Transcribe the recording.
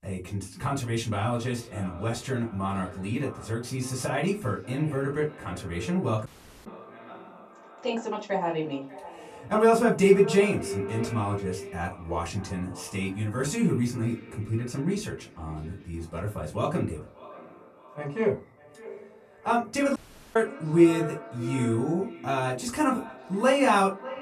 a conservation biologist and Western monarch lead at the Xerxes Society for Invertebrate Conservation. Welcome, Thanks so much for having me. And we also have David James, an entomologist at Washington State University, who recently completed some research on these butterflies. Welcome, David. Thank you. Um, David let's start with you uh, just kind of lay out